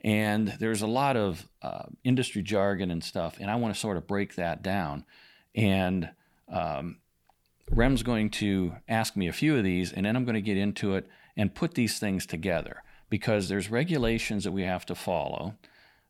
And there's a lot of uh, industry jargon and stuff, and I want to sort of break that down. And um, Rem's going to ask me a few of these, and then I'm going to get into it and put these things together because there's regulations that we have to follow.